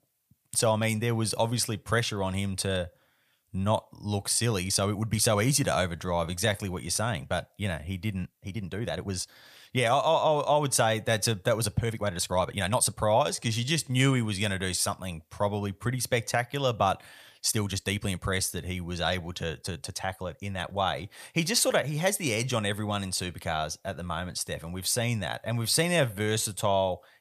so i mean there was obviously pressure on him to not look silly so it would be so easy to overdrive exactly what you're saying but you know he didn't he didn't do that it was yeah, I, I, I would say that's a that was a perfect way to describe it. You know, not surprised because you just knew he was going to do something probably pretty spectacular, but still just deeply impressed that he was able to, to to tackle it in that way. He just sort of he has the edge on everyone in supercars at the moment, Steph, and we've seen that and we've seen how versatile